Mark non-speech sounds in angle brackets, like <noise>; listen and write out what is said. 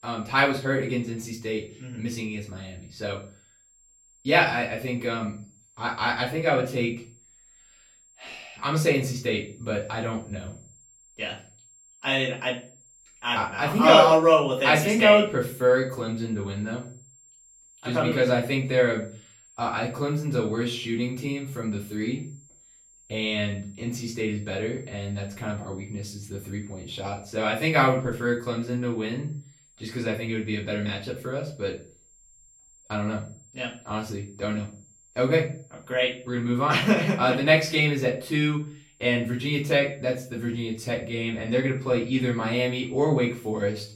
Um, Ty was hurt against NC State, mm-hmm. missing against Miami. So, yeah, I, I think um, I, I think I would take. I'm gonna say NC State, but I don't know. Yeah, I I, I don't know. I think I'll, I'll roll with. NC I think State. I would prefer Clemson to win though, just I because would. I think they're. I uh, Clemson's a worse shooting team from the three, and NC State is better, and that's kind of our weakness is the three point shot. So I think I would prefer Clemson to win, just because I think it would be a better matchup for us. But I don't know. Yeah, honestly, don't know. Okay. Oh, great. We're gonna move on. <laughs> uh, the next game is at two, and Virginia Tech—that's the Virginia Tech game—and they're gonna play either Miami or Wake Forest.